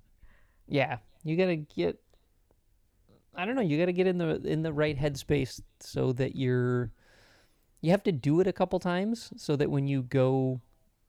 yeah you gotta get i don't know you gotta get in the in the right headspace so that you're you have to do it a couple times so that when you go